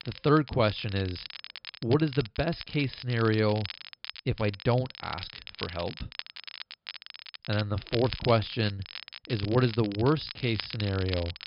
The third question is what is the best case scenario if I don't ask for help? And then the fourth question is what is the worst case scenario